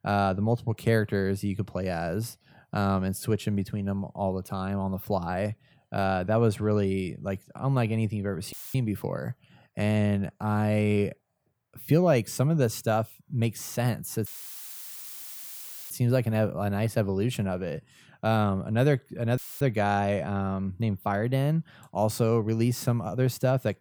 the multiple characters you could play as um, and switch in between them all the time on the fly. Uh, that was really like unlike anything you've ever seen before, and I. Feel like some of this stuff makes sense. It seems like an ev- a nice evolution of it. Um, another, another guy um, named Fireden also released some other stuff that